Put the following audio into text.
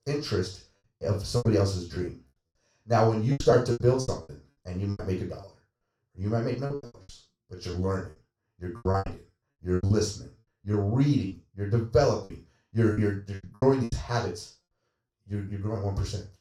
interest of somebody else's dream now when you start to build something and you might make a dollar or you might make no dollars but you're learning you're grinding you're listening you're reading you're developing you're you're, you're growing these habits you're you're growing 1%